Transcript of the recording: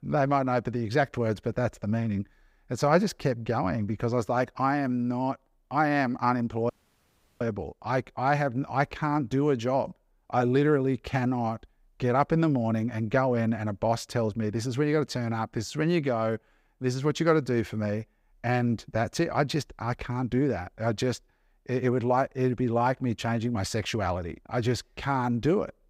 they might not be the exact words, but that's the meaning. And so I just kept going because I was like, I am not. I am unemployable. I I have, I can't do a job. I literally cannot get up in the morning and go in and a boss tells me, this is where you got to turn up. This is when you go, this is what you got to do for me. And that's it. I just, I can't do that. I just, it, it would like, it'd be like me changing my sexuality. I just can't do it.